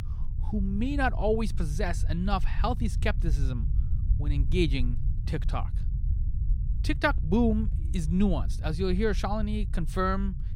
who may not always possess enough healthy skepticism when engaging TikTok. TikTok boom is nuanced, as you'll hear Shalini confirm